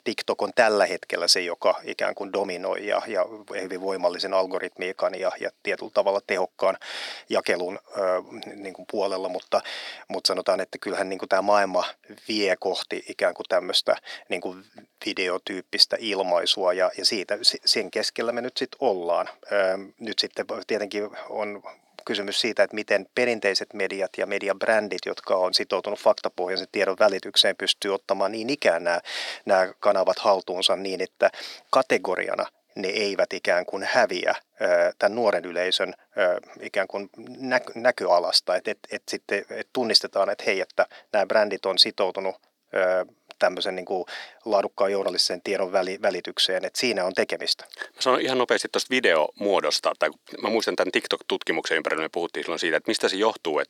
TikTokon tällä hetkellä se, joka ikään kuin dominoi ja, ja hyvin voimallisen algoritmiikan ja, ja tietyllä tavalla tehokkaan jakelun puolella, mutta, mutta sanotaan, että kyllähän niin kuin tämä maailma vie kohti ikään kuin tämmöistä niin kuin videotyyppistä ilmaisua, ja, ja siitä sen keskellä me nyt sitten ollaan. Nyt sitten tietenkin on kysymys siitä, että miten perinteiset mediat ja mediabrändit, jotka on sitoutunut faktapohjaisen tiedon välitykseen, pystyy ottamaan niin ikään nämä, nämä kanavat haltuunsa niin, että kategoriana ne eivät ikään kuin häviä ö, tämän nuoren yleisön ö, ikään kuin näk- näköalasta, että et, et sitten et tunnistetaan, että hei, että nämä brändit on sitoutunut ö, tämmöisen niin kuin laadukkaan journalistisen tiedon välitykseen, että siinä on tekemistä. Mä sanon ihan nopeasti tuosta videomuodosta, tai mä muistan tämän TikTok-tutkimuksen ympärillä me puhuttiin silloin siitä, että mistä se johtuu,